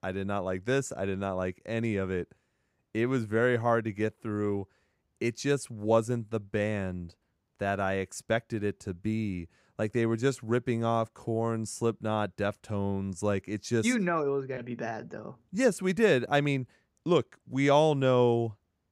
I did not like this. I did not like any of it. It was very hard to get through. It just wasn't the band that I expected it to be. Like they were just ripping off corn, slipknot, deftones. Like it's just. You know it was going to be bad though. Yes, we did. I mean. Look, we all know